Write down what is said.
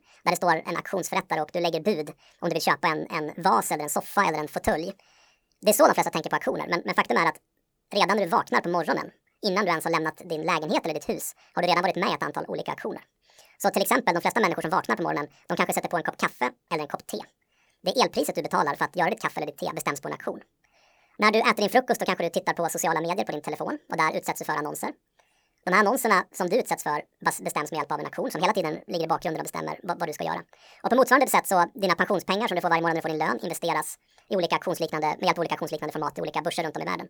där det står en auktionsförrättare och du lägger bud om du vill köpa en, en vas eller en soffa eller en fåtölj. Det är så de flesta tänker på aktioner men, men faktum är att redan när du vaknar på morgonen innan du ens har lämnat din lägenhet eller ditt hus har du redan varit med i ett antal olika aktioner. Så till exempel de flesta människor som vaknar på morgonen, de kanske sätter på en kopp kaffe eller en kopp te. Det elpriset du betalar för att göra ditt kaffe eller ditt te bestäms på en aktion. När du äter din frukost då kanske du tittar på sociala medier på din telefon och där utsätts du för annonser. De här annonserna som du utsätts för bestäms med hjälp av en aktion- som hela tiden ligger i bakgrunden och bestämmer v- vad du ska göra. Och på motsvarande sätt så dina pensionspengar som du får varje månad när du får din lön investeras i olika med hjälp av olika auktionsliknande format i olika börser runt om i världen.